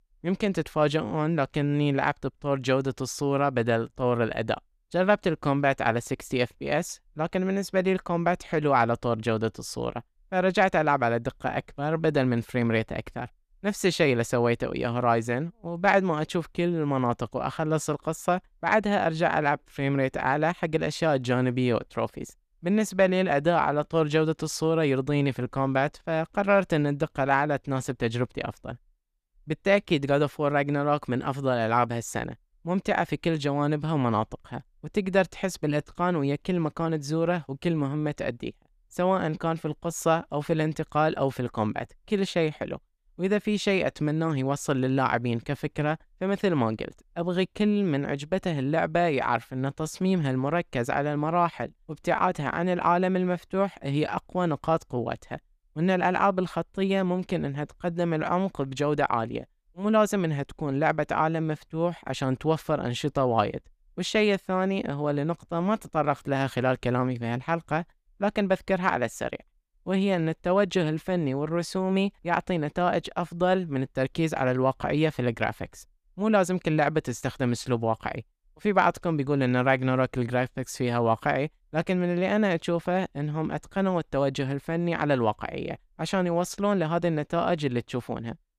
يمكن تتفاجئون لكنني لعبت بطور جوده الصوره بدل طور الاداء، جربت الكومبات على 60 FPS لكن بالنسبه لي الكومبات حلو على طور جوده الصوره، فرجعت العب على دقه اكبر بدل من فريم ريت اكثر. نفس الشيء اللي سويته ويا هورايزن وبعد ما اشوف كل المناطق واخلص القصه بعدها ارجع العب فريم ريت اعلى حق الاشياء الجانبيه والتروفيز بالنسبة لي الأداء على طول جودة الصورة يرضيني في الكومبات فقررت أن الدقة الأعلى تناسب تجربتي أفضل بالتأكيد God of War Ragnarok من أفضل ألعاب هالسنة ممتعة في كل جوانبها ومناطقها وتقدر تحس بالإتقان ويا كل مكان تزوره وكل مهمة تأديها سواء كان في القصة أو في الانتقال أو في الكومبات كل شيء حلو وإذا في شيء أتمناه يوصل للاعبين كفكرة فمثل ما قلت أبغي كل من عجبته اللعبة يعرف أن تصميمها المركز على المراحل وابتعادها عن العالم المفتوح هي أقوى نقاط قوتها وأن الألعاب الخطية ممكن أنها تقدم العمق بجودة عالية ومو لازم أنها تكون لعبة عالم مفتوح عشان توفر أنشطة وايد والشيء الثاني هو لنقطة ما تطرقت لها خلال كلامي في هالحلقة لكن بذكرها على السريع وهي أن التوجه الفني والرسومي يعطي نتائج أفضل من التركيز على الواقعية في الجرافيكس مو لازم كل لعبة تستخدم أسلوب واقعي وفي بعضكم بيقول أن راجنوروك الجرافيكس فيها واقعي لكن من اللي أنا أشوفه أنهم أتقنوا التوجه الفني على الواقعية عشان يوصلون لهذه النتائج اللي تشوفونها